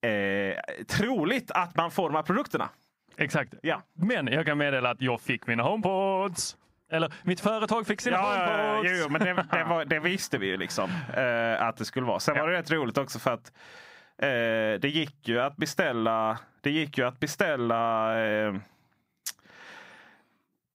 eh, troligt att man får de här produkterna. Exakt, ja. men jag kan meddela att jag fick mina homepods. Eller mitt företag fick sina ja, homepods. Äh, jo, jo, det, det, det visste vi ju liksom eh, att det skulle vara. Sen ja. var det rätt roligt också för att eh, det gick ju att beställa. Det gick ju att beställa. Eh,